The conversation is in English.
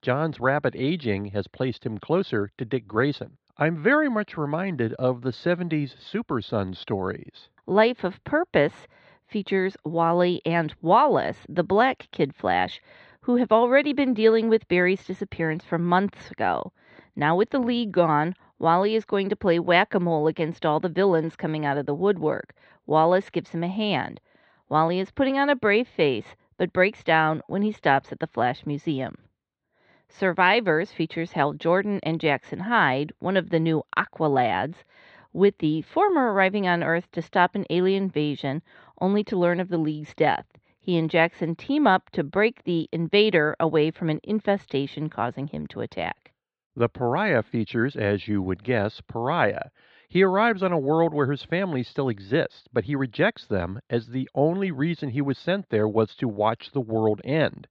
John's rapid aging has placed him closer to Dick Grayson. I'm very much reminded of the 70s Super Sun stories. Life of Purpose features Wally and Wallace, the Black Kid Flash, who have already been dealing with Barry's disappearance for months ago. Now with the league gone, Wally is going to play whack-a-mole against all the villains coming out of the woodwork. Wallace gives him a hand. Wally is putting on a brave face, but breaks down when he stops at the Flash Museum. Survivors features Hal Jordan and Jackson Hyde, one of the new Aqua Lads, with the former arriving on Earth to stop an alien invasion, only to learn of the League's death. He and Jackson team up to break the invader away from an infestation causing him to attack. The Pariah features, as you would guess, Pariah. He arrives on a world where his family still exists, but he rejects them as the only reason he was sent there was to watch the world end.